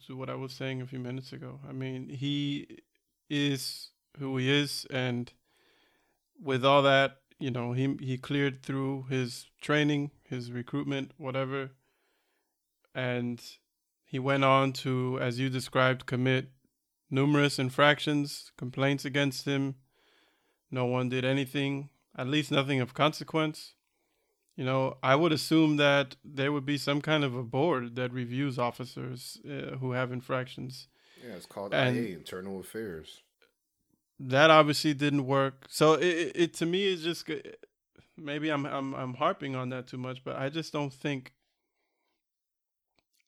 to what I was saying a few minutes ago. I mean, he is who he is, and with all that, you know, he he cleared through his training, his recruitment, whatever, and he went on to, as you described, commit numerous infractions complaints against him no one did anything at least nothing of consequence you know i would assume that there would be some kind of a board that reviews officers uh, who have infractions yeah it's called IA, internal affairs that obviously didn't work so it, it to me is just maybe I'm, I'm I'm harping on that too much but i just don't think